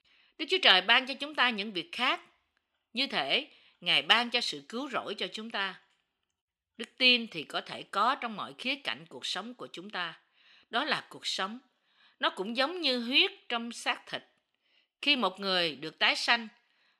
đức chúa trời ban cho chúng ta những việc khác như thể ngài ban cho sự cứu rỗi cho chúng ta đức tin thì có thể có trong mọi khía cạnh cuộc sống của chúng ta đó là cuộc sống nó cũng giống như huyết trong xác thịt khi một người được tái sanh